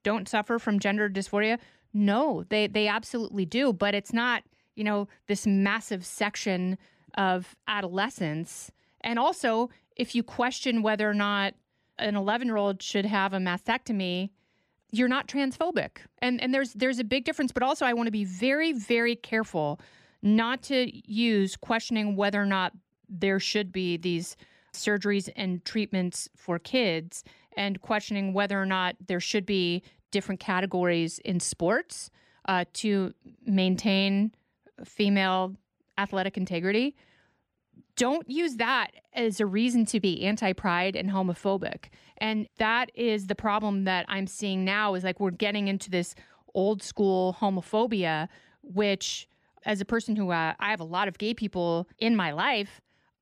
don't suffer from gender dysphoria? No, they they absolutely do, but it's not, you know, this massive section of adolescence. And also, if you question whether or not an 11-year-old should have a mastectomy, you're not transphobic. And and there's there's a big difference, but also I want to be very very careful not to use questioning whether or not there should be these surgeries and treatments for kids and questioning whether or not there should be Different categories in sports uh, to maintain female athletic integrity. Don't use that as a reason to be anti pride and homophobic. And that is the problem that I'm seeing now is like we're getting into this old school homophobia, which, as a person who uh, I have a lot of gay people in my life,